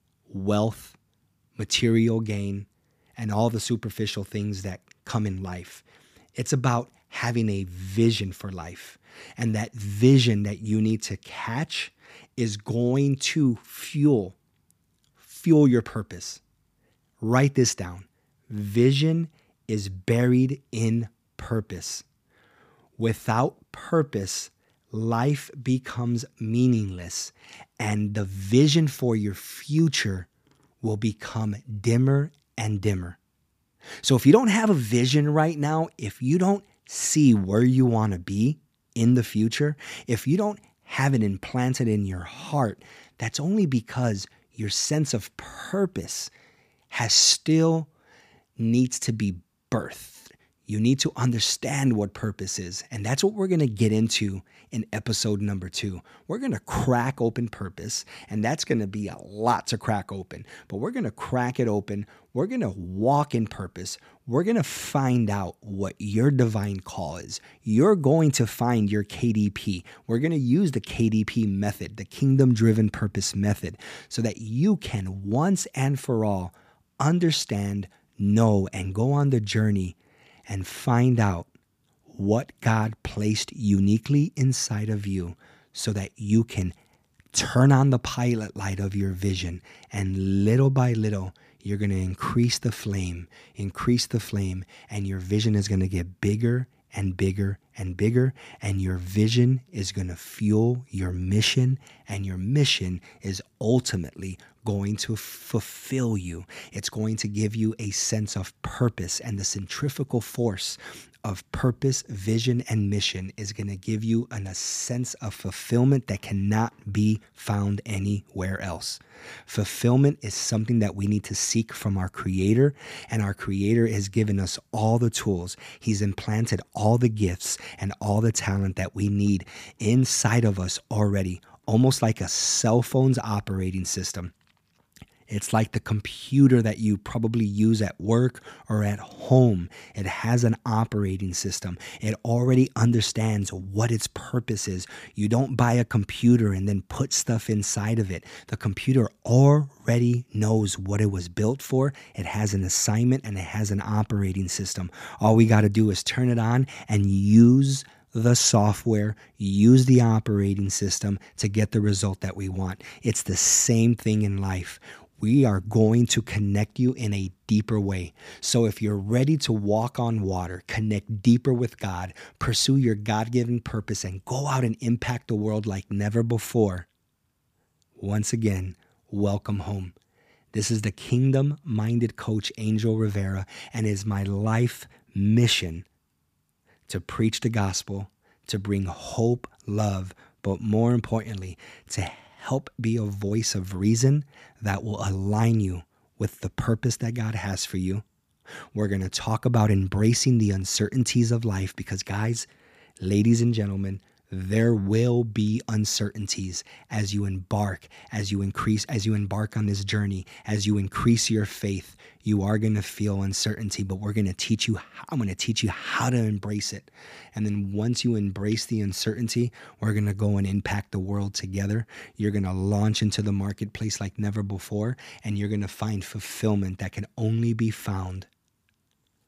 wealth material gain and all the superficial things that come in life. It's about having a vision for life, and that vision that you need to catch is going to fuel fuel your purpose. Write this down. Vision is buried in purpose. Without purpose, life becomes meaningless, and the vision for your future will become dimmer and dimmer. So, if you don't have a vision right now, if you don't see where you want to be in the future, if you don't have it implanted in your heart, that's only because your sense of purpose has still needs to be birthed. You need to understand what purpose is. And that's what we're gonna get into in episode number two. We're gonna crack open purpose, and that's gonna be a lot to crack open, but we're gonna crack it open. We're gonna walk in purpose. We're gonna find out what your divine call is. You're going to find your KDP. We're gonna use the KDP method, the kingdom driven purpose method, so that you can once and for all understand, know, and go on the journey. And find out what God placed uniquely inside of you so that you can turn on the pilot light of your vision. And little by little, you're gonna increase the flame, increase the flame, and your vision is gonna get bigger and bigger. And bigger, and your vision is going to fuel your mission, and your mission is ultimately going to fulfill you. It's going to give you a sense of purpose, and the centrifugal force of purpose, vision, and mission is going to give you an, a sense of fulfillment that cannot be found anywhere else. Fulfillment is something that we need to seek from our Creator, and our Creator has given us all the tools, He's implanted all the gifts. And all the talent that we need inside of us already, almost like a cell phone's operating system. It's like the computer that you probably use at work or at home. It has an operating system. It already understands what its purpose is. You don't buy a computer and then put stuff inside of it. The computer already knows what it was built for. It has an assignment and it has an operating system. All we gotta do is turn it on and use the software, use the operating system to get the result that we want. It's the same thing in life. We are going to connect you in a deeper way. So if you're ready to walk on water, connect deeper with God, pursue your God given purpose, and go out and impact the world like never before, once again, welcome home. This is the Kingdom Minded Coach Angel Rivera, and it is my life mission to preach the gospel, to bring hope, love, but more importantly, to help. Help be a voice of reason that will align you with the purpose that God has for you. We're going to talk about embracing the uncertainties of life because, guys, ladies and gentlemen, there will be uncertainties as you embark as you increase as you embark on this journey as you increase your faith you are going to feel uncertainty but we're going to teach you how i'm going to teach you how to embrace it and then once you embrace the uncertainty we're going to go and impact the world together you're going to launch into the marketplace like never before and you're going to find fulfillment that can only be found